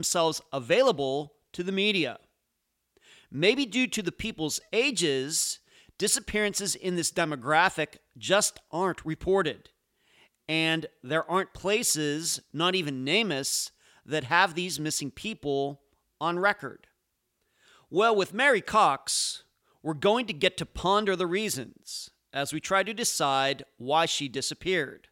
available to the media. Maybe due to the people's ages, disappearances in this demographic just aren't reported. And there aren't places, not even Namus, that have these missing people on record. Well, with Mary Cox, we're going to get to ponder the reasons as we try to decide why she disappeared.